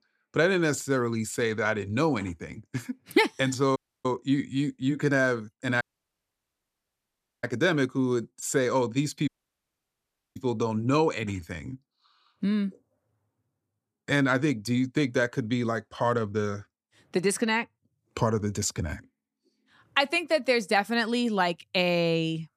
but i didn't necessarily say that i didn't know anything and so you you you could have an academic who would say oh these people don't know anything mm. and i think do you think that could be like part of the the disconnect part of the disconnect I think that there's definitely like a